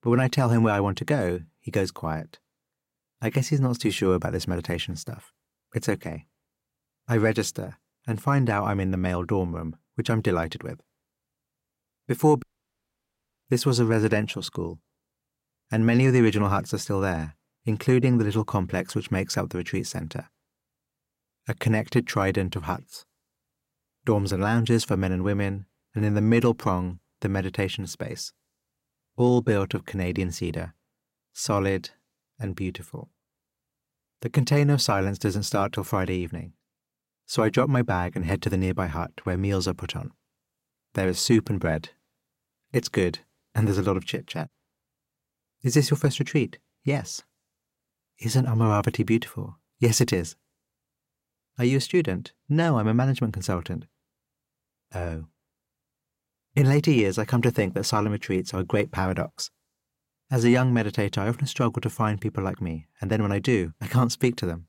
but when I tell him where I want to go, he goes quiet. I guess he's not too sure about this meditation stuff. It's okay. I register and find out I'm in the male dorm room, which I'm delighted with. Before being This was a residential school, and many of the original huts are still there, including the little complex which makes up the retreat centre. A connected trident of huts, dorms and lounges for men and women, and in the middle prong, the meditation space. All built of Canadian cedar, solid and beautiful. The container of silence doesn't start till Friday evening, so I drop my bag and head to the nearby hut where meals are put on. There is soup and bread, it's good and there's a lot of chit-chat. Is this your first retreat? Yes. Isn't Amaravati beautiful? Yes it is. Are you a student? No, I'm a management consultant. Oh. In later years I come to think that silent retreats are a great paradox. As a young meditator I often struggle to find people like me, and then when I do, I can't speak to them.